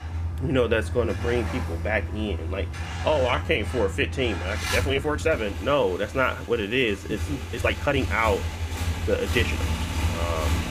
you know that's going to bring people back in like oh I can't afford 15 but I can definitely afford 7 no that's not what it is it's it's like cutting out the additionals um